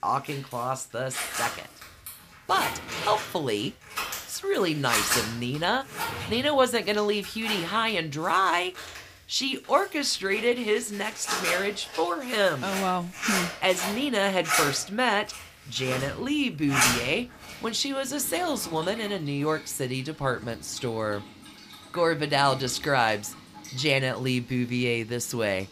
Auchincloss II. But, helpfully, it's really nice of Nina. Nina wasn't gonna leave Hughie high and dry. She orchestrated his next marriage for him. Oh wow, hmm. As Nina had first met, Janet Lee Bouvier, when she was a saleswoman in a New York City department store, Gore Vidal describes Janet Lee Bouvier this way